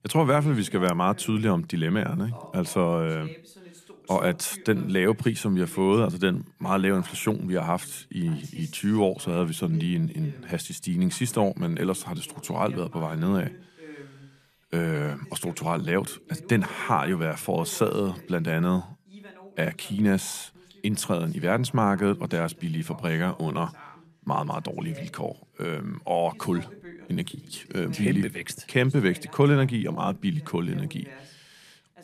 jeg tror i hvert fald, at vi skal være meget tydelige om dilemmaerne. Ikke? Altså... Øh og at den lave pris, som vi har fået, altså den meget lave inflation, vi har haft i, i 20 år, så havde vi sådan lige en, en hastig stigning sidste år, men ellers har det strukturelt været på vej nedad, øh, og strukturelt lavt, altså den har jo været forårsaget blandt andet af Kinas indtræden i verdensmarkedet og deres billige fabrikker under meget, meget dårlige vilkår. Øh, og kulenergi. Øh, billig, kæmpe vækst. Kæmpe vækst i kulenergi og meget billig kulenergi.